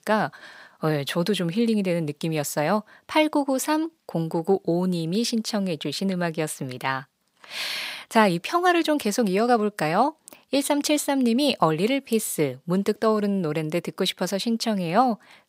저도 좀 힐링이 되는 느낌이었어요. 8993-0995님이 신청해 주신 음악이었습니다. 자, 이 평화를 좀 계속 이어가 볼까요? 1373님이 A 리를 피스 문득 떠오르는 노랜데 듣고 싶어서 신청해요.